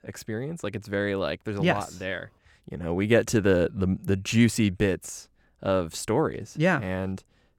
experience like it's very like there's a yes. lot there you know we get to the, the the juicy bits of stories yeah and